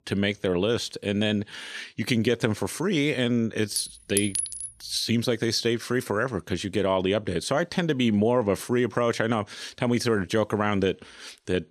to make their list and then you can get them for free and it's they Seems like they stay free forever because you get all the updates. So I tend to be more of a free approach. I know. Tell we sort of joke around that that